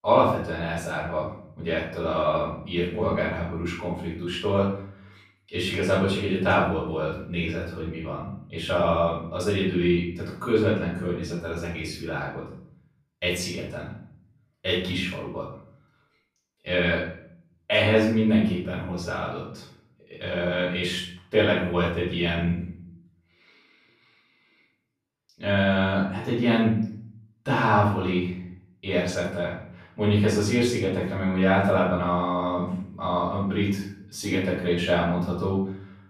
alapvetően elzárva ugye ettől a ír polgárháborús konfliktustól, és igazából csak egy távolból nézett, hogy mi van. És a, az egyedüli, tehát a közvetlen környezeter az egész világod. Egy szigeten. Egy kis faluba. Ö, ehhez mindenképpen hozzáadott. És tényleg volt egy ilyen hát egy ilyen távoli érzete. Mondjuk ez az írszigetekre, meg úgy általában a, a brit szigetekre is elmondható,